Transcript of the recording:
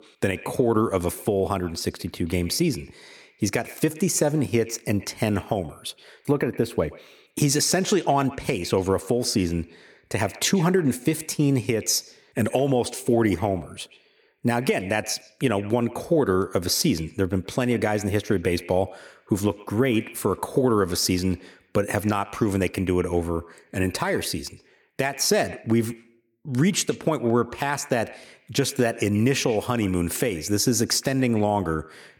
than a quarter of a full 162 game season. He's got 57 hits and 10 homers. Look at it this way he's essentially on pace over a full season to have 215 hits and almost 40 homers. Now again, that's, you know, one quarter of a season. There've been plenty of guys in the history of baseball who've looked great for a quarter of a season but have not proven they can do it over an entire season. That said, we've reached the point where we're past that just that initial honeymoon phase. This is extending longer